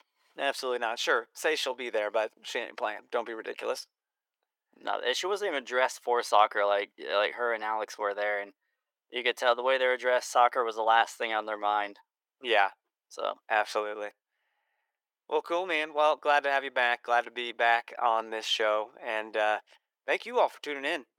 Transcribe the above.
Absolutely not. Sure, say she'll be there, but she ain't playing. Don't be ridiculous. No, she wasn't even dressed for soccer, like like her and Alex were there, and. You could tell the way they're addressed soccer was the last thing on their mind. Yeah, so. Absolutely. Well, cool man. Well, glad to have you back. Glad to be back on this show and uh, thank you all for tuning in